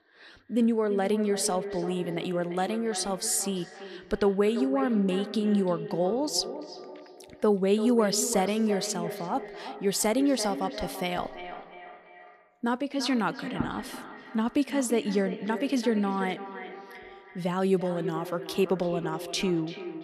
than you are letting yourself believe and that you are letting yourself see but the way you are making your goals the way you are setting yourself up you're setting yourself up to fail not because you're not good enough not because that you're not because you're not valuable enough or capable enough to